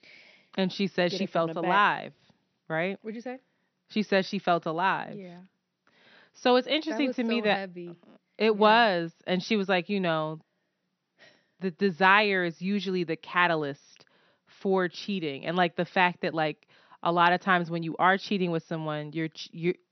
and she said she felt, felt alive. Right? what Would you say? She said she felt alive. Yeah. So it's interesting that was to so me that heavy. it yeah. was, and she was like, you know the desire is usually the catalyst for cheating and like the fact that like a lot of times when you are cheating with someone you're you